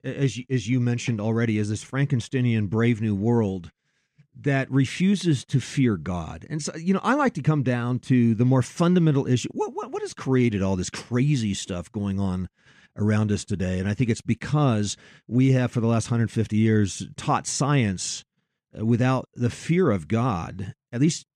as you mentioned already is this frankensteinian brave new world that refuses to fear god and so you know i like to come down to the more fundamental issue what, what, what has created all this crazy stuff going on around us today and i think it's because we have for the last 150 years taught science Without the fear of God, at least